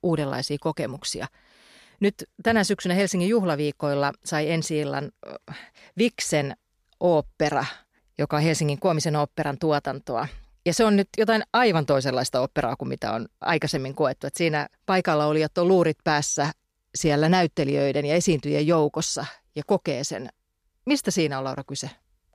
uudenlaisia kokemuksia. Nyt tänä syksynä Helsingin juhlaviikoilla sai ensi illan Viksen opera, joka on Helsingin kuomisen oopperan tuotantoa. Ja se on nyt jotain aivan toisenlaista operaa kuin mitä on aikaisemmin koettu. Että siinä paikalla oli jo tuo luurit päässä siellä näyttelijöiden ja esiintyjien joukossa ja kokee sen. Mistä siinä on, Laura, kyse?